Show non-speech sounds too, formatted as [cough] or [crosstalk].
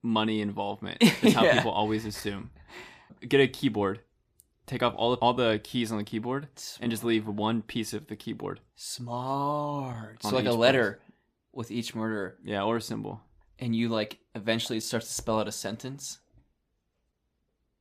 money involvement. Is how [laughs] yeah. people always assume. Get a keyboard, take off all the, all the keys on the keyboard, Smart. and just leave one piece of the keyboard. Smart. So like a letter, prize. with each murder. Yeah, or a symbol. And you like eventually starts to spell out a sentence.